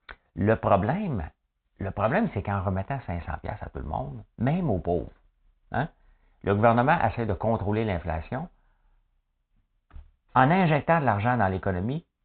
le problème... Le problème, c'est qu'en remettant 500$ à tout le monde, même aux pauvres, hein, le gouvernement essaie de contrôler l'inflation en injectant de l'argent dans l'économie